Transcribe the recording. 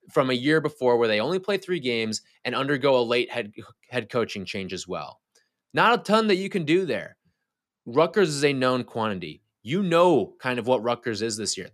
from a year before where they only play three games and undergo a late head head coaching change as well? Not a ton that you can do there. Rutgers is a known quantity. You know kind of what Rutgers is this year.